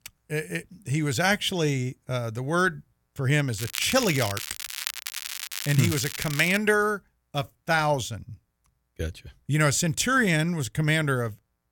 It, it, he was actually uh, the word for him is a chiliarch, and hmm. he was a commander of thousand. Gotcha. You know, a centurion was a commander of